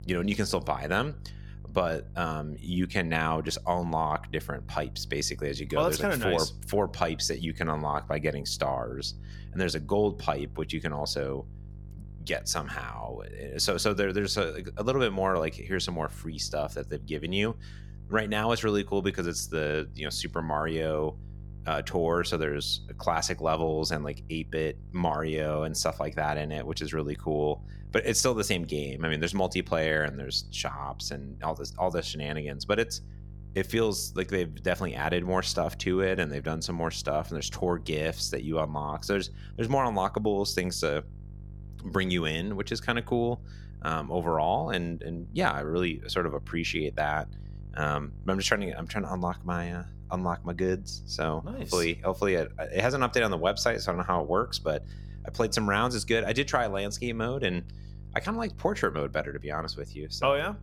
you know, and you can still buy them, but um, you can now just unlock different pipes basically as you go. Well, there's that's like four, nice. four pipes that you can unlock by getting stars. And there's a gold pipe, which you can also get somehow. So, so there, there's a, a little bit more like, here's some more free stuff that they've given you. Right now it's really cool because it's the, you know, Super Mario... Uh, tour so there's classic levels and like 8-bit mario and stuff like that in it which is really cool but it's still the same game i mean there's multiplayer and there's shops and all this all the shenanigans but it's it feels like they've definitely added more stuff to it and they've done some more stuff and there's tour gifts that you unlock so there's there's more unlockables things to bring you in which is kind of cool um overall and and yeah i really sort of appreciate that um but i'm just trying to i'm trying to unlock my uh Unlock my goods, so nice. hopefully, hopefully, it, it has an update on the website. So I don't know how it works, but I played some rounds. It's good. I did try landscape mode, and I kind of like portrait mode better, to be honest with you. So oh yeah,